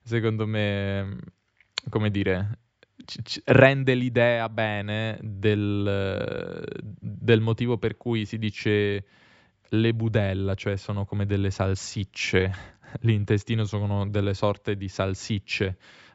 secondo me, come dire, c- c- rende l'idea bene del, del motivo per cui si dice le budella, cioè sono come delle salsicce, l'intestino sono delle sorte di salsicce.